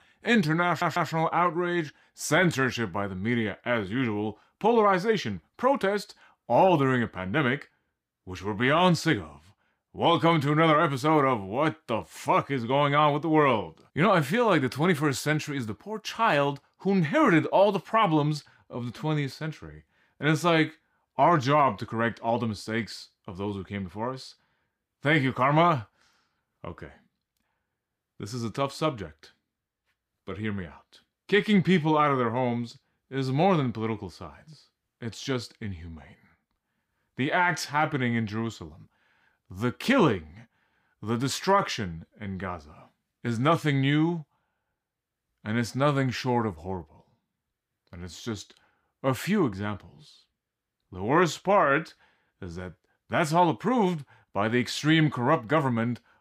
international outrage, censorship by the media as usual, polarization, protest, all during a pandemic, which we're beyond sick of. Welcome to another episode of What the Fuck is Going On with the World? You know, I feel like the 21st century is the poor child who inherited all the problems of the 20th century. And it's like our job to correct all the mistakes of those who came before us. Thank you, karma. Okay. This is a tough subject, but hear me out. Kicking people out of their homes is more than political sides. It's just inhumane. The acts happening in Jerusalem, the killing, the destruction in Gaza is nothing new and it's nothing short of horrible and it's just a few examples the worst part is that that's all approved by the extreme corrupt government